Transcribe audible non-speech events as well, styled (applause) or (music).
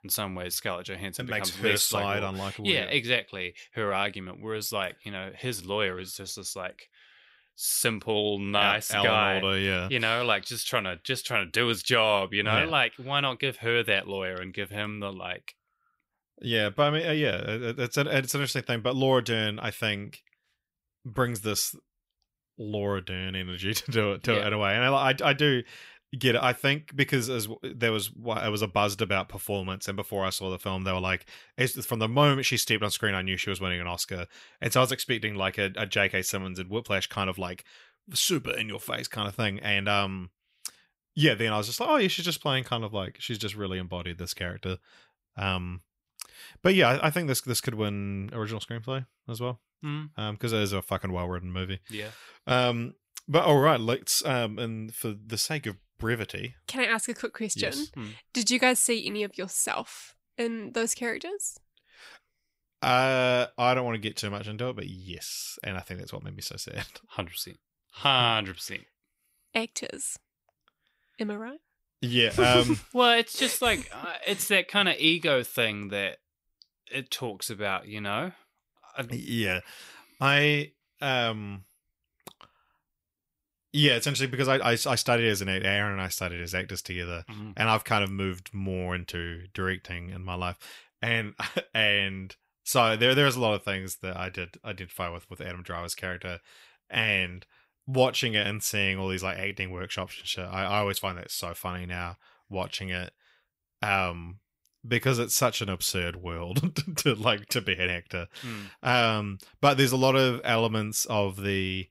in some ways, Scarlett Johansson it becomes makes her less, side like, well, unlikable. Yeah, yeah, exactly. Her argument, whereas like you know, his lawyer is just this like simple, nice yeah, guy. Almoda, yeah, you know, like just trying to just trying to do his job. You know, yeah. like why not give her that lawyer and give him the like. Yeah, but I mean, yeah, it's an it's an interesting thing. But Laura Dern, I think, brings this Laura Dern energy to do it to yeah. it in a way. And I, I do get it. I think because as there was it was a buzzed about performance, and before I saw the film, they were like, from the moment she stepped on screen, I knew she was winning an Oscar." And so I was expecting like a, a J.K. Simmons and Whiplash kind of like super in your face kind of thing. And um, yeah, then I was just like, "Oh, yeah, she's just playing kind of like she's just really embodied this character." Um. But yeah, I think this this could win original screenplay as well, mm. Um, because it is a fucking well written movie. Yeah. Um But all right, let's. um And for the sake of brevity, can I ask a quick question? Yes. Mm. Did you guys see any of yourself in those characters? Uh, I don't want to get too much into it, but yes, and I think that's what made me so sad. Hundred percent. Hundred percent. Actors. Am I right? Yeah. Um- (laughs) well, it's just like it's that kind of ego thing that. It talks about you know, yeah, I um, yeah, essentially because I, I I studied as an actor and I studied as actors together, mm-hmm. and I've kind of moved more into directing in my life, and and so there there is a lot of things that I did identify with with Adam Driver's character, and watching it and seeing all these like acting workshops and shit, I, I always find that so funny now watching it, um. Because it's such an absurd world (laughs) to like to be an actor, mm. um. But there's a lot of elements of the